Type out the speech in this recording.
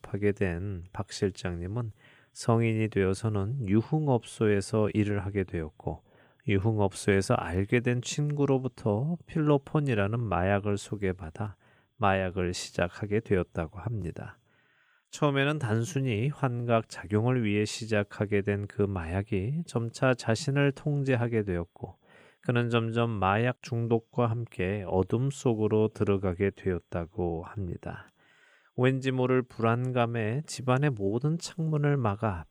된박 실장님은 성인이 되어서는 유흥업소에서 일을 하게 되었고, 유흥업소에서 알게 된 친구로부터 필로폰이라는 마약을 소개받아 마약을 시작하게 되었다고 합니다. 처음에는 단순히 환각작용을 위해 시작하게 된그 마약이 점차 자신을 통제하게 되었고, 그는 점점 마약 중독과 함께 어둠 속으로 들어가게 되었다고 합니다. 왠지 모를 불안감에 집안의 모든 창문을 막아